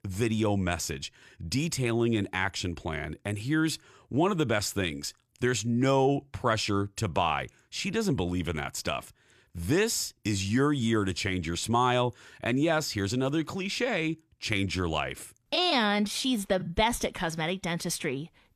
video message detailing an action plan and here's one of the best things there's no pressure to buy. She doesn't believe in that stuff. This is your year to change your smile. And yes, here's another cliche. Change your life. And she's the best at cosmetic dentistry.